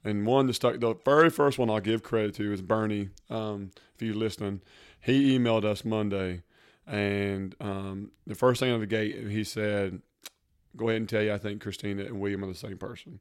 and one that stuck the very first one I'll give credit to is Bernie. Um, if you're listening, he emailed us Monday, and um, the first thing out of the gate he said. Go ahead and tell you, I think Christina and William are the same person.